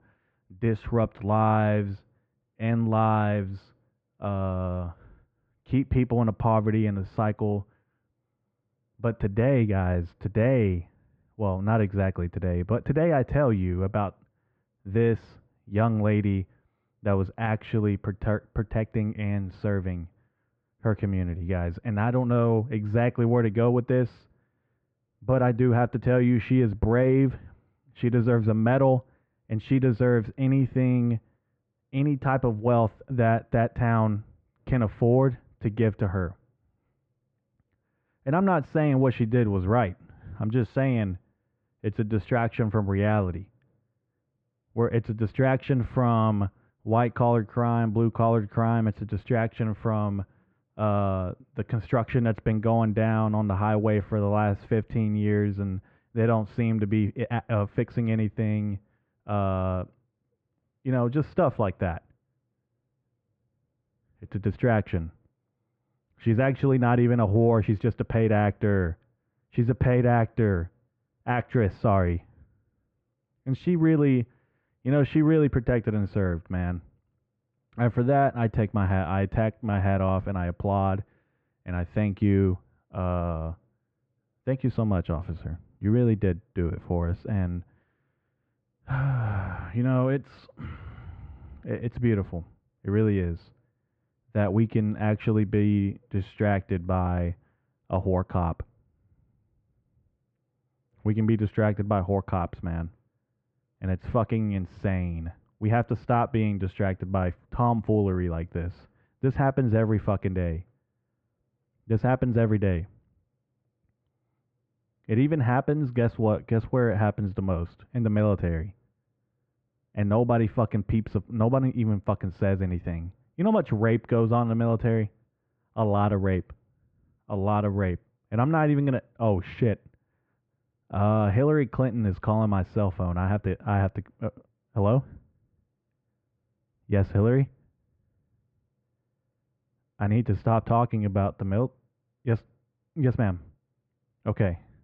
disrupt lives and lives uh, keep people in a poverty in a cycle but today guys today well not exactly today but today i tell you about this young lady that was actually prote- protecting and serving her community guys and i don't know exactly where to go with this but I do have to tell you, she is brave. She deserves a medal and she deserves anything, any type of wealth that that town can afford to give to her. And I'm not saying what she did was right. I'm just saying it's a distraction from reality. Where it's a distraction from white collared crime, blue collared crime, it's a distraction from. Uh, the construction that's been going down on the highway for the last 15 years, and they don't seem to be uh, fixing anything. Uh, you know, just stuff like that. It's a distraction. She's actually not even a whore. She's just a paid actor. She's a paid actor, actress, sorry. And she really, you know, she really protected and served, man. And for that, I take my hat. I tack my hat off, and I applaud, and I thank you. Uh, thank you so much, officer. You really did do it for us. And uh, you know, it's it's beautiful. It really is that we can actually be distracted by a whore cop. We can be distracted by whore cops, man, and it's fucking insane. We have to stop being distracted by tomfoolery like this. This happens every fucking day. This happens every day. It even happens. Guess what? Guess where it happens the most? In the military. And nobody fucking peeps. A, nobody even fucking says anything. You know how much rape goes on in the military? A lot of rape. A lot of rape. And I'm not even gonna. Oh shit. Uh, Hillary Clinton is calling my cell phone. I have to. I have to. Uh, hello. Yes, Hillary. I need to stop talking about the milk. Yes, yes ma'am. Okay.